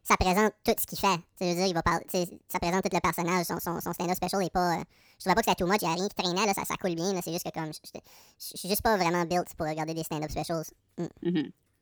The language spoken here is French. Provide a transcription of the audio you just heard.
ça présente tout ce qu'il fait. Tu veux dire, il va parler, tu sais, ça présente tout le personnage. Son, son, son stand-up special est pas, je trouvais pas que c'était too much. Il n'y a rien qui traînait là, ça, ça coule bien. Là. C'est juste que comme je, je, je, je suis juste pas vraiment built pour regarder des stand-up specials. Mm. Mm-hmm.